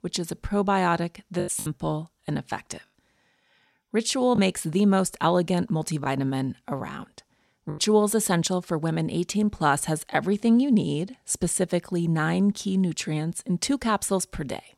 which is a probiotic that's simple and effective. Ritual makes the most elegant multivitamin around. Ritual's Essential for Women 18 Plus has everything you need, specifically nine key nutrients, in two capsules per day.